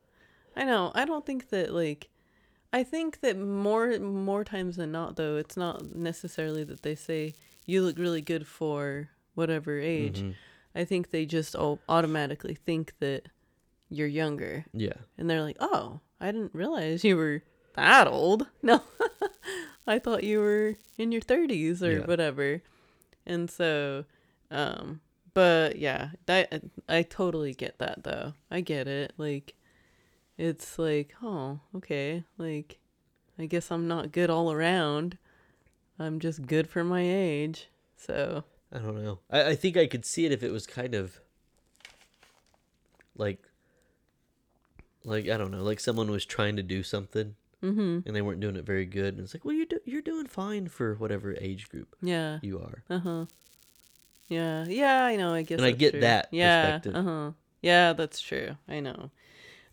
I know. I don't think that like I think that more more times than not though, it's not necessarily that they say, You look really good for whatever age. Mm-hmm. I think they just all automatically think that you're younger. Yeah. And they're like, Oh, I didn't realise you were that old No I thought you were in your thirties or yeah. whatever. And so um but yeah, that I totally get that though. I get it. Like it's like, oh, okay, like I guess I'm not good all around. I'm just good for my age. So I don't know. I, I think I could see it if it was kind of like like I don't know, like someone was trying to do something. Mm-hmm. And they weren't doing it very good, and it's like, well, you're do- you're doing fine for whatever age group yeah. you are. Uh huh. Yeah, yeah. I know. I guess. And that's I get true. that. Yeah. perspective. Uh huh. Yeah, that's true. I know.